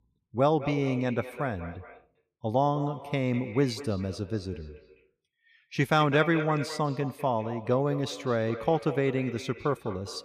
well-being and a friend, along came wisdom as a visitor she found every one sunk in folly going astray cultivating the superfluous